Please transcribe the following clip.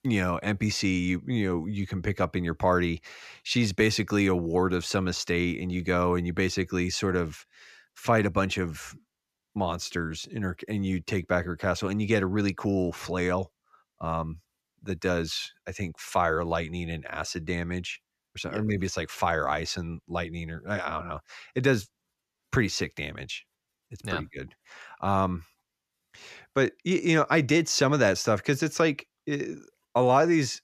you know, NPC you, you know you can pick up in your party. She's basically a ward of some estate and you go and you basically sort of fight a bunch of monsters in her and you take back her castle and you get a really cool flail um, that does, I think, fire lightning and acid damage or maybe it's like fire ice and lightning or i don't know it does pretty sick damage it's pretty yeah. good um, but you know i did some of that stuff because it's like it, a lot of these